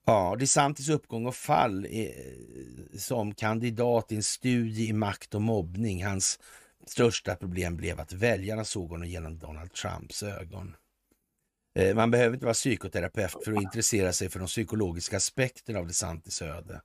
Ja, DeSantis uppgång och fall i, som kandidat i en studie i makt och mobbning. Hans största problem blev att väljarna såg honom genom Donald Trumps ögon. Eh, man behöver inte vara psykoterapeut för att intressera sig för de psykologiska aspekterna av DeSantis öde.